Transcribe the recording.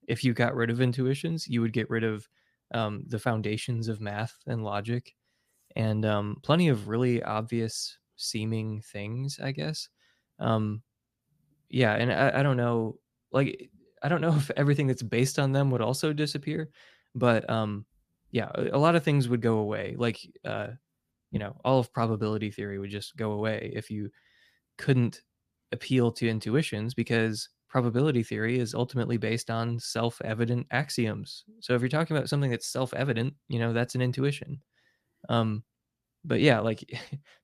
If you got rid of intuitions, you would get rid of um, the foundations of math and logic and um, plenty of really obvious seeming things, I guess. Um, yeah, and I, I don't know, like, I don't know if everything that's based on them would also disappear, but, um, yeah, a lot of things would go away. Like, uh, you know, all of probability theory would just go away if you couldn't appeal to intuitions, because probability theory is ultimately based on self evident axioms. So if you're talking about something that's self evident, you know, that's an intuition. Um, but yeah, like